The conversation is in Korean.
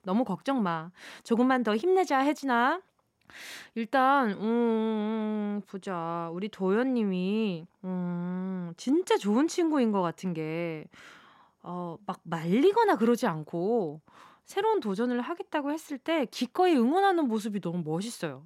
너무 걱정 마. 조금만 더 힘내자, 혜진아. 일단, 음, 보자. 우리 도연님이, 음, 진짜 좋은 친구인 것 같은 게, 어, 막 말리거나 그러지 않고, 새로운 도전을 하겠다고 했을 때 기꺼이 응원하는 모습이 너무 멋있어요.